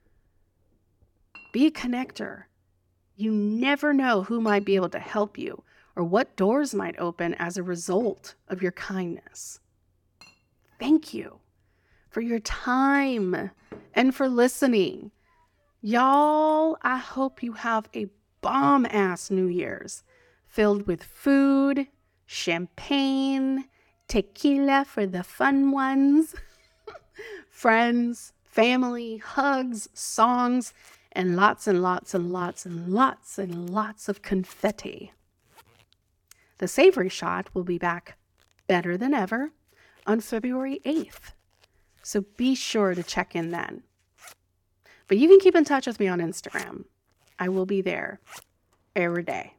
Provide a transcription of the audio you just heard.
Be a connector. You never know who might be able to help you or what doors might open as a result of your kindness. Thank you for your time and for listening. Y'all, I hope you have a bomb ass New Year's filled with food, champagne, tequila for the fun ones, friends, family, hugs, songs. And lots and lots and lots and lots and lots of confetti. The Savory Shot will be back better than ever on February 8th. So be sure to check in then. But you can keep in touch with me on Instagram. I will be there every day.